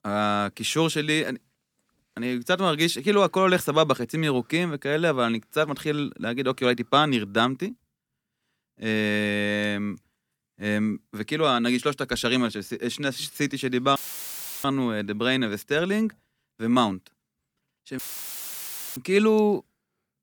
הקישור שלי, אני קצת מרגיש, כאילו הכל הולך סבבה, חצים ירוקים וכאלה, אבל אני קצת מתחיל להגיד, אוקיי, אולי טיפה נרדמתי. וכאילו, נגיד שלושת הקשרים האלה, שני הסיטי שדיברנו, The Brain ו-Sterling, שהם כאילו,